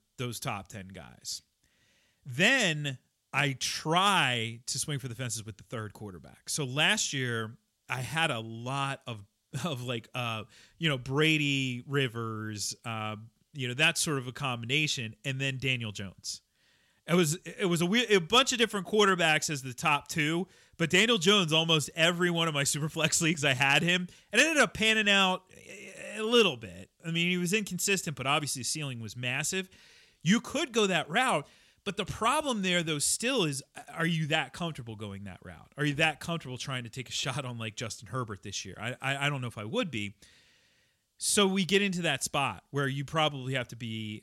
those top ten guys. Then I try to swing for the fences with the third quarterback. So last year I had a lot of of like uh, you know Brady Rivers, uh, you know that sort of a combination, and then Daniel Jones. It was it was a, a bunch of different quarterbacks as the top two, but Daniel Jones, almost every one of my superflex leagues, I had him, and it ended up panning out a little bit. I mean, he was inconsistent, but obviously the ceiling was massive. You could go that route, but the problem there though still is, are you that comfortable going that route? Are you that comfortable trying to take a shot on like Justin Herbert this year? I I don't know if I would be. So we get into that spot where you probably have to be